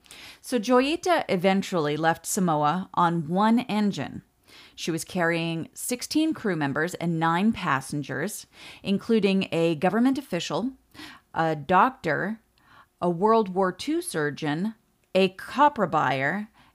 So Joyita eventually left Samoa on one engine. She was carrying 16 crew members and nine passengers, including a government official, a doctor, a World War II surgeon, a copper buyer,